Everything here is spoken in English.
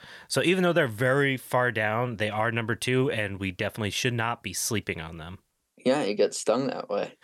so even though they're very far down they are number two and we definitely should not be sleeping on them yeah you get stung that way